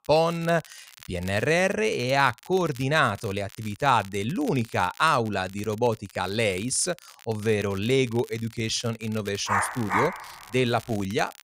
pon. PNRR e ha coordinato le attività dell'unica aula di robotica LEIS, ovvero Lego Education Innovation Studio, della Puglia,